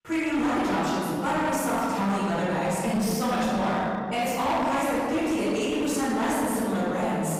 premium luggage options, buttery soft Italian leather bags, and so much more. And is all priced at 50 to 80% less than similar brands.